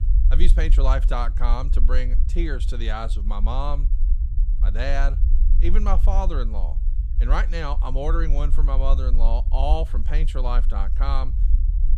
I've used paintyourlife.com to bring tears to the eyes of my mom, my dad, even my father-in-law. And right now, I'm ordering one for my mother-in-law all from paintyourlife.com.